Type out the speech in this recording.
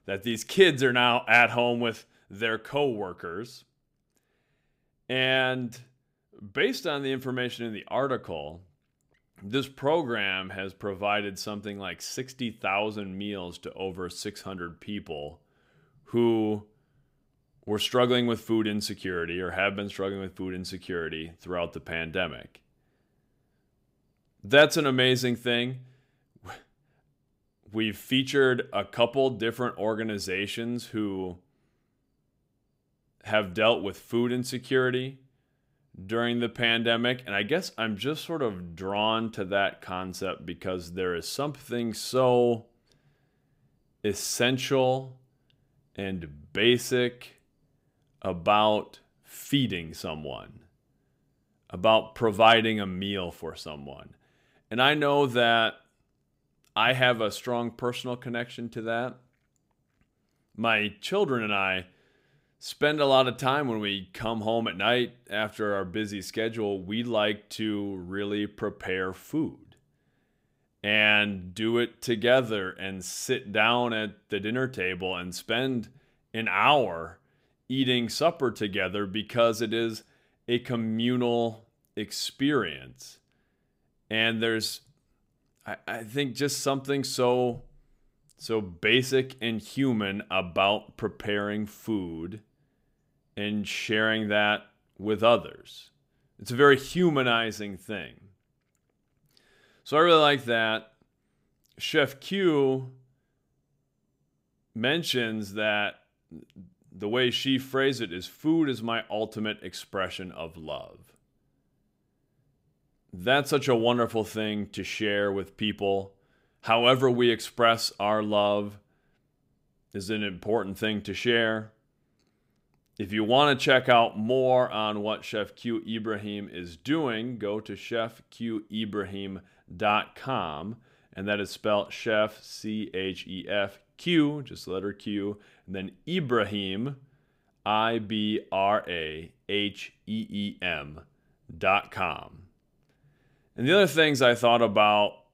that these kids are now at home with their co-workers and based on the information in the article this program has provided something like 60,000 meals to over 600 people who were struggling with food insecurity or have been struggling with food insecurity throughout the pandemic. That's an amazing thing. We've featured a couple different organizations who have dealt with food insecurity. During the pandemic, and I guess I'm just sort of drawn to that concept because there is something so essential and basic about feeding someone, about providing a meal for someone. And I know that I have a strong personal connection to that, my children and I spend a lot of time when we come home at night after our busy schedule we like to really prepare food and do it together and sit down at the dinner table and spend an hour eating supper together because it is a communal experience and there's i, I think just something so so basic and human about preparing food and sharing that with others. It's a very humanizing thing. So I really like that. Chef Q mentions that the way she phrased it is food is my ultimate expression of love. That's such a wonderful thing to share with people. However, we express our love is an important thing to share. If you want to check out more on what Chef Q Ibrahim is doing, go to chefqibrahim.com and that is spelled chef c h e f q just the letter q and then ibrahim i b r a h e e m.com. And the other things I thought about